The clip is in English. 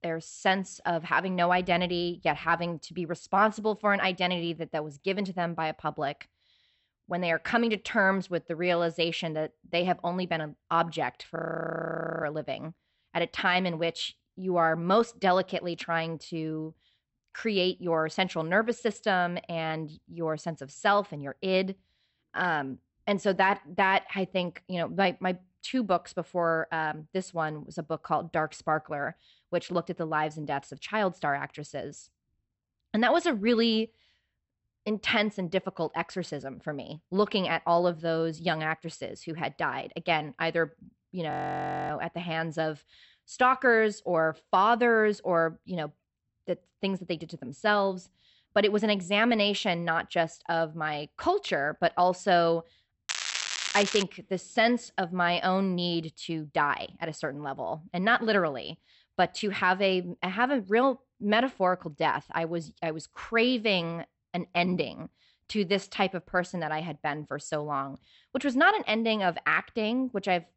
their sense of having no identity yet having to be responsible for an identity that, that was given to them by a public when they are coming to terms with the realization that they have only been an object for a living at a time in which you are most delicately trying to create your central nervous system and your sense of self and your id um and so that that i think you know my my two books before um, this one was a book called dark sparkler which looked at the lives and deaths of child star actresses and that was a really intense and difficult exorcism for me looking at all of those young actresses who had died again either you know at the hands of stalkers or fathers or you know the things that they did to themselves, but it was an examination not just of my culture, but also, I think, the sense of my own need to die at a certain level, and not literally, but to have a have a real metaphorical death. I was I was craving an ending to this type of person that I had been for so long, which was not an ending of acting, which I've